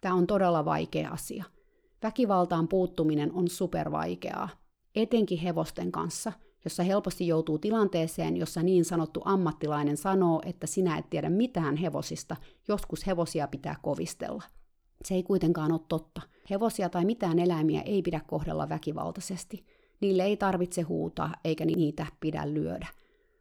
Tämä on todella vaikea asia. Väkivaltaan puuttuminen on supervaikeaa, etenkin hevosten kanssa, jossa helposti joutuu tilanteeseen, jossa niin sanottu ammattilainen sanoo, että sinä et tiedä mitään hevosista, joskus hevosia pitää kovistella. Se ei kuitenkaan ole totta. Hevosia tai mitään eläimiä ei pidä kohdella väkivaltaisesti. Niille ei tarvitse huutaa, eikä niitä pidä lyödä.